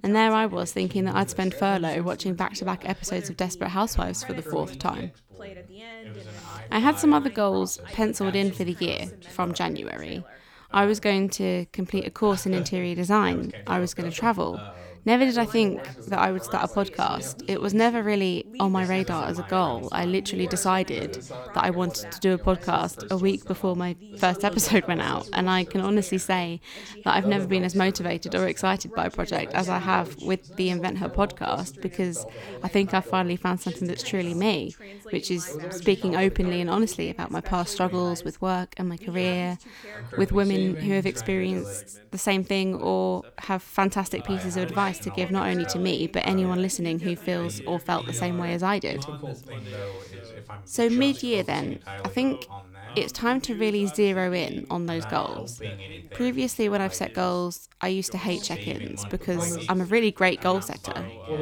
And there I was thinking that I'd spend furlough watching back to back episodes of Desperate Housewives for the fourth time. I had some other goals penciled in for the year from January. I was going to complete a course in interior design. I was going to travel. Never did I think that I would start a podcast. It was never really on my radar as a goal. I literally decided that I wanted to do a podcast a week before my. First episode went out, and I can honestly say that I've never been as motivated or excited by a project as I have with the Invent Her podcast because I think I've finally found something that's truly me, which is speaking openly and honestly about my past struggles with work and my career with women who have experienced the same thing or have fantastic pieces of advice to give not only to me, but anyone listening who feels or felt the same way as I did. So, mid year, then, I think. It's time to really zero in on those goals. Previously when I've set goals, I used to hate check-ins because I'm a really great goal setter,